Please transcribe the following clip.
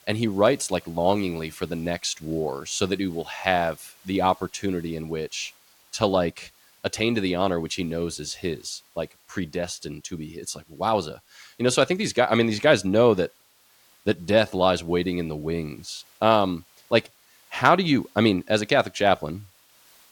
And he writes like longingly for the next war, so that he will have the opportunity in which to like attain to the honor which he knows is his, like predestined to be. His. It's like wowza, you know. So I think these guys, I mean, these guys know that that death lies waiting in the wings. Um, like how do you, I mean, as a Catholic chaplain.